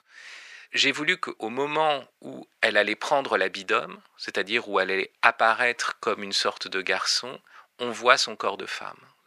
J'ai voulu qu'au moment où elle allait prendre l'habit d'homme, c'est-à-dire où elle allait apparaître comme une sorte de garçon on voit son corps de femme.